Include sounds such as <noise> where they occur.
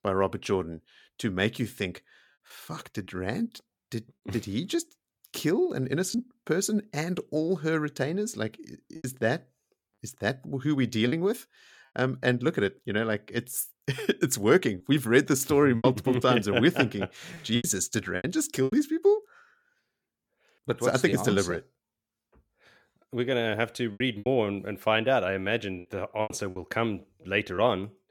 by Robert Jordan to make you think, "Fuck, did Rand did did he just kill an innocent person and all her retainers? Like, is that is that who we're dealing with?" Um, and look at it, you know, like it's <laughs> it's working. We've read the story multiple <laughs> times, and we're thinking, "Jesus, did Rand just kill these people?" But so I think it's deliberate. Answer? We're gonna have to read more and, and find out. I imagine the answer will come later on.